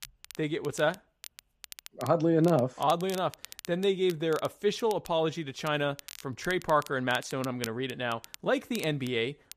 they get what's that? Oddly enough, oddly enough, then they gave their official apology to China from Trey Parker and Matt Stone. I'm going to read it now. Like the NBA,